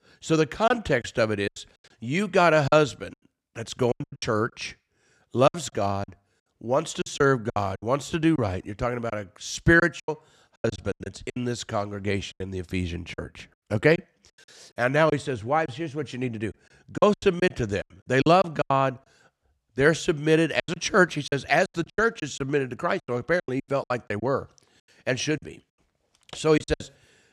so the context of it is you got a husband that's going to church loves god wants to serve god wants to do right you're talking about a spiritual husband that's in this congregation in the ephesian church okay and now he says wives here's what you need to do go submit to them they love god they're submitted as a church he says as the church is submitted to christ so apparently he felt like they were and should be so he says